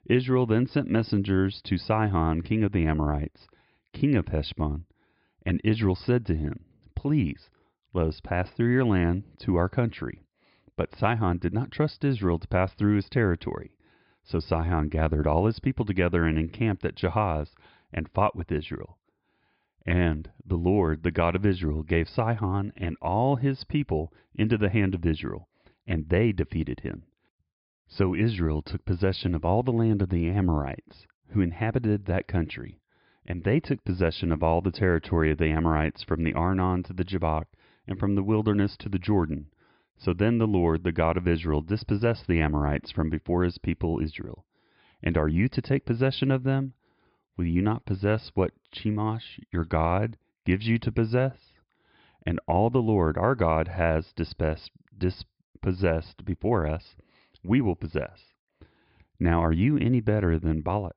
Israel then sent messengers to Sihon, king of the Amorites, king of Heshbon, and Israel said to him, Please, let us pass through your land to our country. But Sihon did not trust Israel to pass through his territory. So Sihon gathered all his people together and encamped at Jehaz and fought with Israel. And the Lord, the God of Israel, gave Sihon and all his people into the hand of Israel, and they defeated him. So Israel took possession of all the land of the Amorites, who inhabited that country; and they took possession of all the territory of the Amorites from the Arnon to the Jabbok and from the wilderness to the Jordan so then the lord the god of israel dispossessed the amorites from before his people israel. and are you to take possession of them will you not possess what chemosh your god gives you to possess and all the lord our god has dispossessed before us we will possess. now are you any better than